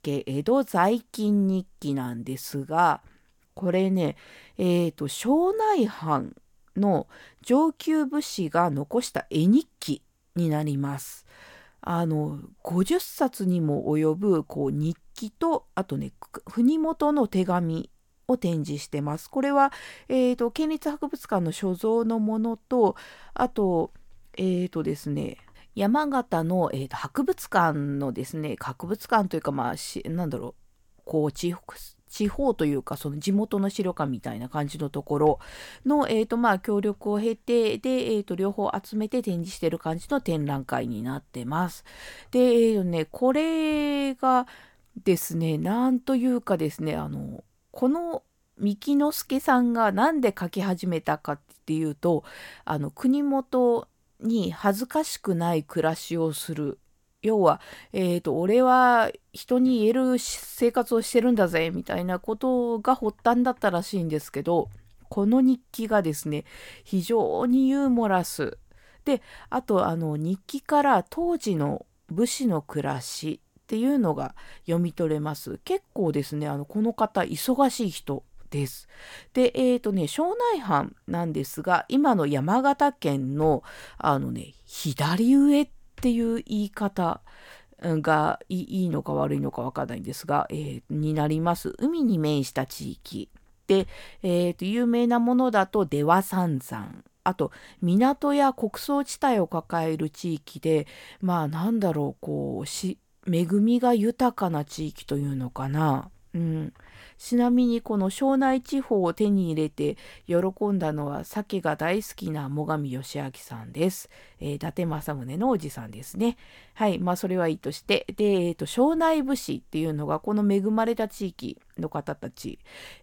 江戸在勤日記なんですがこれね、えー、と庄内藩の上級武士が残した絵日記になります。あの50冊にも及ぶこう日記とあとね国元の手紙を展示してますこれは、えー、と県立博物館の所蔵のものとあとえーとですね山形の、えー、と博物館のですね博物館というかまあ何だろう高知博物地方というかその地元の資料館みたいな感じのところの、えー、とまあ協力を経てで、えー、と両方集めて展示してる感じの展覧会になってます。で、えーとね、これがですねなんというかですねあのこの三木之助さんが何で描き始めたかっていうとあの国元に恥ずかしくない暮らしをする。要は、えーと「俺は人に言える生活をしてるんだぜ」みたいなことが発端だったらしいんですけどこの日記がですね非常にユーモラスであとあの日記から当時の武士の暮らしっていうのが読み取れます。結構ですねあのこの方忙しい人ですでえーとね庄内藩なんですが今の山形県のあのね左上ってっていう言い方がい,いいのか悪いのかわからないんですが、えー、になります海に面した地域で、えー、と有名なものだと出は散々あと港や国葬地帯を抱える地域でまあなんだろう,こうし恵みが豊かな地域というのかなうんちなみにこの庄内地方を手に入れて喜んだのは鮭が大好きな最上義明さんです。えー、伊達政宗のおじさんですね。はいまあそれはいいとして。でえっ、ー、と庄内武士っていうのがこの恵まれた地域の方たち